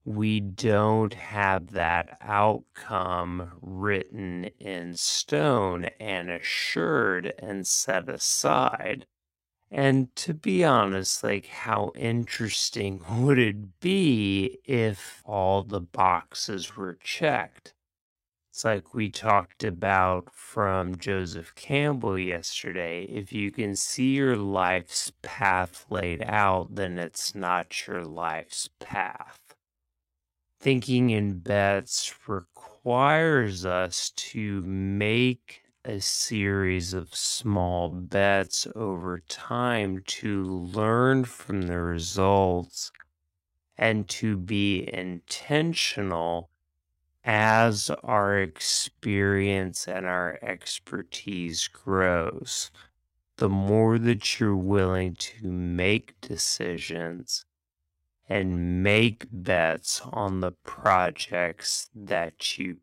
we don't have that outcome written in stone and assured and set aside. And to be honest, like, how interesting would it be if all the boxes were checked? Like we talked about from Joseph Campbell yesterday, if you can see your life's path laid out, then it's not your life's path. Thinking in bets requires us to make a series of small bets over time to learn from the results and to be intentional as our experience and our expertise grows. The more that you're willing to make decisions and make bets on the projects that you